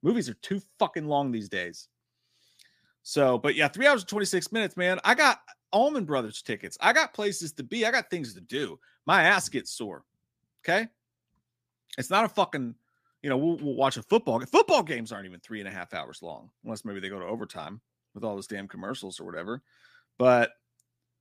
Movies are too fucking long these days. So, but yeah, three hours and 26 minutes, man. I got Allman Brothers tickets. I got places to be. I got things to do. My ass gets sore. Okay? It's not a fucking. You know, we'll, we'll watch a football. Game. Football games aren't even three and a half hours long, unless maybe they go to overtime with all those damn commercials or whatever. But